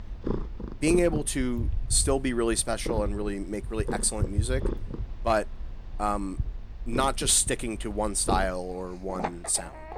being able to still be really special and really make really excellent music, but um, not just sticking to one style or one sound.